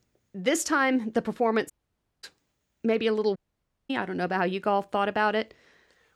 this time the performance maybe a little I don't know about how you all thought about it.